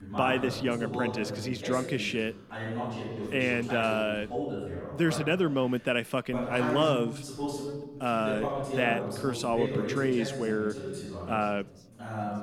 by this young apprentice because he's drunk as shit. Mm. And uh, there's another moment that I fucking I love uh, that Kurosawa portrays where